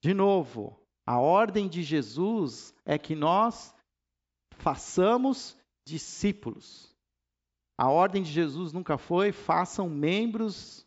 de novo a ordem de jesus é que nós façamos Discípulos. A ordem de Jesus nunca foi: façam membros